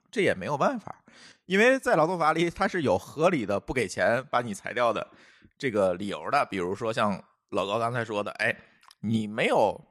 ，这也没有办法，因为在劳动法里，他是有合理的不给钱把你裁掉的这个理由的。比如说像老高刚才说的，哎，你没有